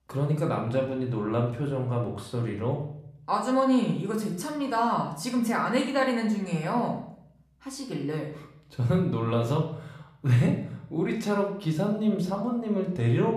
그러니까 남자분이 놀란 표정과 목소리로, 아주머니, 이거 제 차입니다. 지금 제 아내 기다리는 중이에요. 하시길래. 저는 놀라서, 네? 우리 차로 기사님, 사모님을 데리러